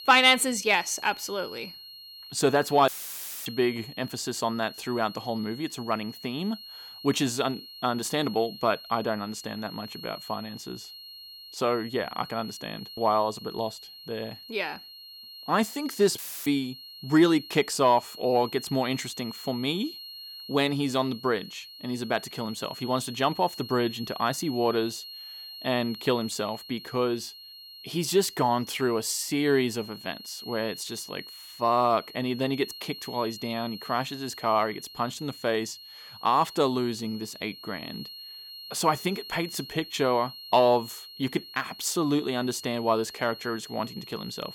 Finances, yes, absolutely. So that's why such a big emphasis on that throughout the whole movie. It's a running theme, which is un- understandable, but I don't understand that much about finances. So yeah, I can understand why I was a bit lost there. Yeah. I think this movie. Really kicks off or gets more interesting for me when he's on the bridge and he's about to kill himself. He wants to jump off the bridge into icy waters and kill himself because he's just gone through a series of events where it's just like, fuck. And he, then he gets kicked while he's down, he crashes his car, he gets punched in the face after losing this eight grand. So I think it paints a picture of you can absolutely understand why this character is wanting to kill